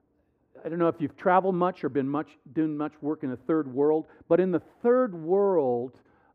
uh, don't know if you've traveled much or been much doing much work in the third world, but in the third world,